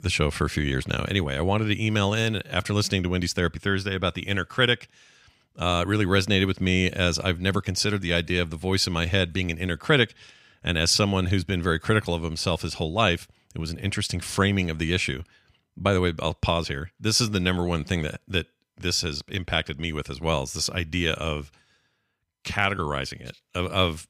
the show for a few years now. Anyway, I wanted to email in after listening to Wendy's Therapy Thursday about the inner critic. Uh, really resonated with me as I've never considered the idea of the voice in my head being an inner critic. And as someone who's been very critical of himself his whole life, it was an interesting framing of the issue. By the way, I'll pause here. This is the number one thing that that this has impacted me with as well as this idea of categorizing it of of,